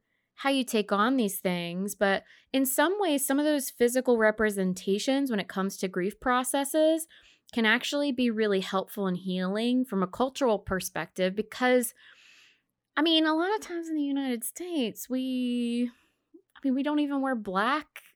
how you take on these things but in some ways some of those physical representations when it comes to grief processes can actually be really helpful in healing from a cultural perspective because I mean, a lot of times in the United States, we—I mean—we don't even wear black